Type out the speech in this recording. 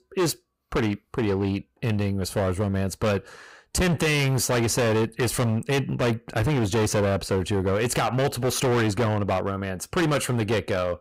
is Pretty, pretty elite ending as far as romance, but 10 things, like I said, it is from it. Like I think it was Jay said an episode or two ago. It's got multiple stories going about romance, pretty much from the get-go.